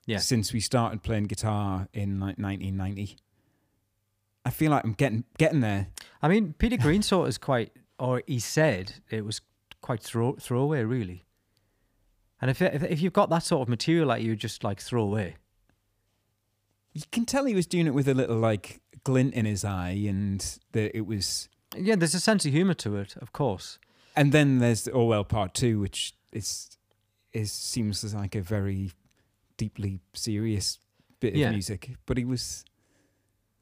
Yeah. ...since we started playing guitar in, like, 1990. I feel like I'm getting getting there. I mean, Peter Green sort is quite... Or he said it was quite throw throwaway, really. And if, it, if you've got that sort of material, like, you just, like, throw away. You can tell he was doing it with a little, like, glint in his eye and that it was... Yeah, there's a sense of humour to it, of course. And then there's the Orwell Part Two, which is is seems like a very deeply serious bit of yeah. music. But he was